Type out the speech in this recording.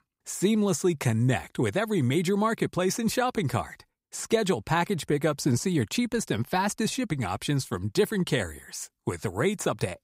seamlessly connect with every major marketplace and shopping cart. Schedule package pickups and see your cheapest and fastest shipping options from different carriers. With rates up to